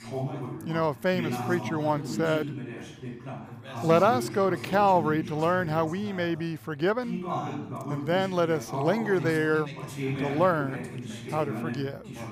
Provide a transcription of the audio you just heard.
You know, a famous preacher once said, Let us go to Calvary to learn how we may be forgiven, and then let us linger there to learn how to forgive.